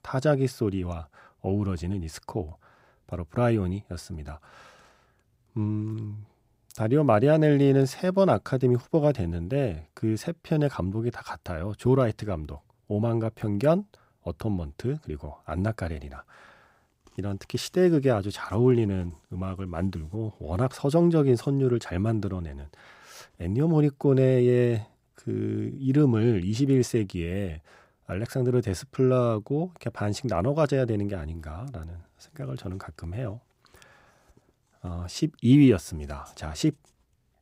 타자기 소리와 어우러지는 이 스코, 바로 브라이온이었습니다. 음. 다리오 마리아넬리는 세번 아카데미 후보가 됐는데 그세 편의 감독이 다 같아요. 조 라이트 감독, 오만가 편견, 어텀먼트 그리고 안나 카레리나 이런 특히 시대극에 아주 잘 어울리는 음악을 만들고 워낙 서정적인 선율을 잘 만들어내는 엔니오 모니코네의 그 이름을 21세기에 알렉산드로 데스플라하고 이렇게 반씩 나눠 가져야 되는 게 아닌가라는 생각을 저는 가끔 해요. 어, 12위였습니다. 자,